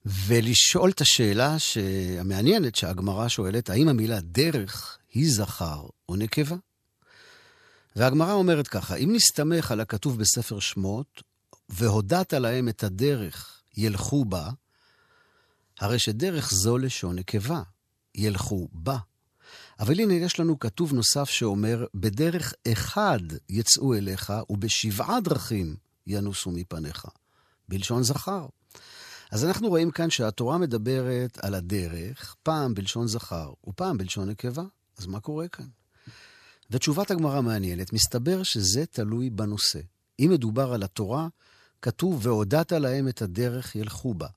ולשאול את השאלה המעניינת שהגמרא שואלת, האם המילה דרך היא זכר או נקבה? והגמרא אומרת ככה, אם נסתמך על הכתוב בספר שמות, והודת להם את הדרך ילכו בה, הרי שדרך זו לשון נקבה ילכו בה. אבל הנה, יש לנו כתוב נוסף שאומר, בדרך אחד יצאו אליך, ובשבעה דרכים ינוסו מפניך. בלשון זכר. אז אנחנו רואים כאן שהתורה מדברת על הדרך, פעם בלשון זכר ופעם בלשון נקבה. אז מה קורה כאן? ותשובת הגמרא מעניינת, מסתבר שזה תלוי בנושא. אם מדובר על התורה, כתוב, והודעת להם את הדרך ילכו בה.